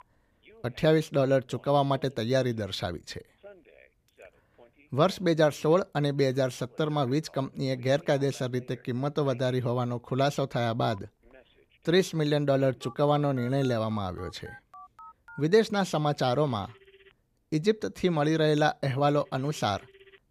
અઠ્યાવીસ ડોલર ચૂકવવા માટે તૈયારી દર્શાવી છે વર્ષ બે હજાર સોળ અને બે હજાર સત્તરમાં વીજ કંપનીએ ગેરકાયદેસર રીતે કિંમતો વધારી હોવાનો ખુલાસો થયા બાદ ત્રીસ મિલિયન ડોલર ચૂકવવાનો નિર્ણય લેવામાં આવ્યો છે વિદેશના સમાચારોમાં ઇજિપ્તથી મળી રહેલા અહેવાલો અનુસાર